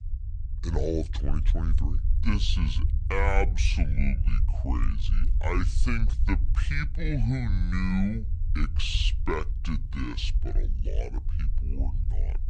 in all of 2023. This is absolutely crazy. I think the people who knew expected this, but a lot of people were not